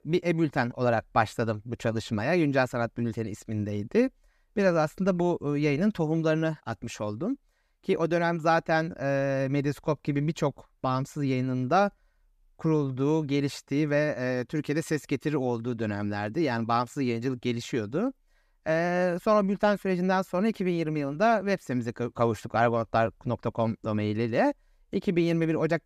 bir e-bülten olarak başladım bu çalışmaya. Güncel Sanat Bülteni ismindeydi. Biraz aslında bu yayının tohumlarını atmış oldum. Ki o dönem zaten Mediskop gibi birçok bağımsız yayınında kurulduğu, geliştiği ve Türkiye'de ses getirir olduğu dönemlerdi. Yani bağımsız yayıncılık gelişiyordu. Sonra bülten sürecinden sonra 2020 yılında web sitemize kavuştuk. Argonautlar.com o 2021 Ocak